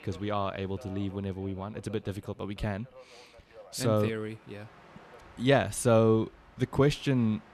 we are able to leave whenever we want. It's a bit difficult, but we can. So, in theory, yeah. Yeah. So the question